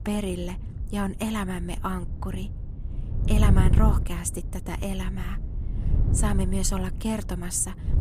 perille ja on elämämme ankkuri. Elämään rohkeasti tätä elämää. Saamme myös olla kertomassa,